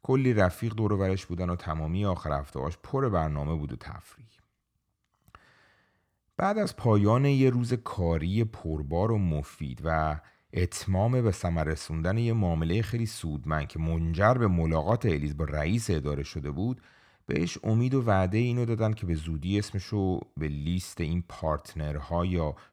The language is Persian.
کلی رفیق دور ورش بودن و تمامی آخر هفته پر برنامه بود و تفریح. بعد از پایان یه روز کاری پربار و مفید و اتمام به ثمر رسوندن یه معامله خیلی سودمند که منجر به ملاقات الیز با رئیس اداره شده بود بهش امید و وعده اینو دادن که به زودی اسمش رو به لیست این پارتنرها یا